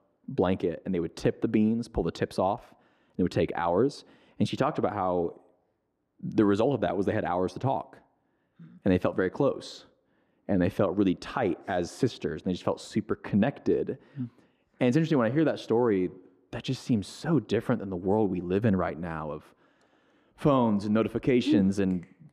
blanket, and they would tip the beans, pull the tips off, and it would take hours. And she talked about how the result of that was they had hours to talk and they felt very close and they felt really tight as sisters and they just felt super connected. Mm. And it's interesting when I hear that story, that just seems so different than the world we live in right now of phones and notifications mm-hmm. and